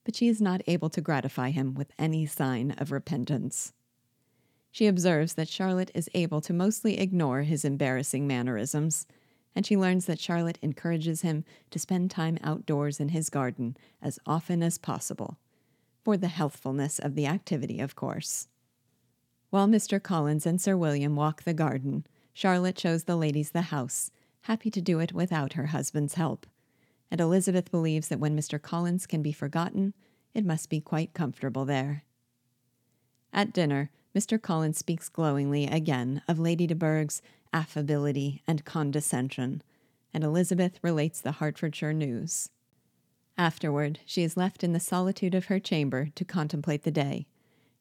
but she is not able to gratify him with any sign of repentance. She observes that Charlotte is able to mostly ignore his embarrassing mannerisms, and she learns that Charlotte encourages him to spend time outdoors in his garden as often as possible for the healthfulness of the activity, of course. While Mr. Collins and Sir William walk the garden, Charlotte shows the ladies the house. Happy to do it without her husband's help, and Elizabeth believes that when Mr. Collins can be forgotten, it must be quite comfortable there. At dinner, Mr. Collins speaks glowingly again of Lady de Bourgh's affability and condescension, and Elizabeth relates the Hertfordshire news. Afterward, she is left in the solitude of her chamber to contemplate the day,